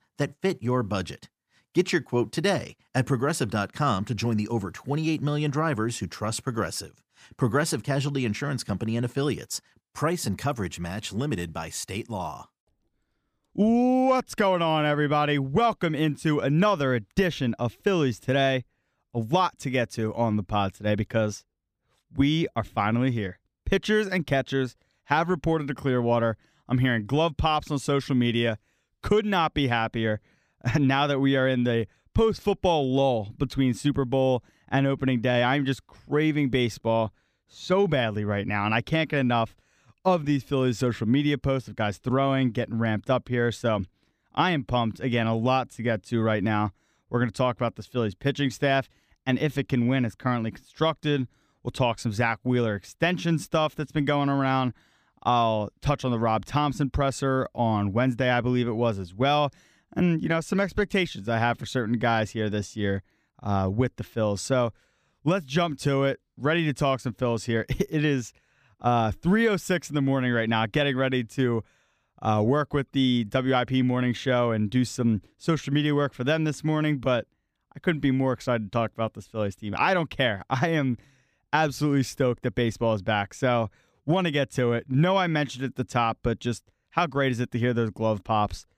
that fit your budget. Get your quote today at progressive.com to join the over 28 million drivers who trust Progressive. Progressive Casualty Insurance Company and affiliates. Price and coverage match limited by state law. What's going on, everybody? Welcome into another edition of Phillies Today. A lot to get to on the pod today because we are finally here. Pitchers and catchers have reported to Clearwater. I'm hearing glove pops on social media. Could not be happier. And now that we are in the post-football lull between Super Bowl and opening day, I'm just craving baseball so badly right now. And I can't get enough of these Phillies social media posts of guys throwing, getting ramped up here. So I am pumped. Again, a lot to get to right now. We're gonna talk about this Phillies pitching staff and if it can win as currently constructed. We'll talk some Zach Wheeler extension stuff that's been going around. I'll touch on the Rob Thompson presser on Wednesday, I believe it was as well. And you know some expectations I have for certain guys here this year uh, with the Phils. So let's jump to it. Ready to talk some Phils here. It is uh, three oh six in the morning right now. Getting ready to uh, work with the WIP morning show and do some social media work for them this morning. But I couldn't be more excited to talk about this Phillies team. I don't care. I am absolutely stoked that baseball is back. So want to get to it. No, I mentioned it at the top, but just how great is it to hear those glove pops?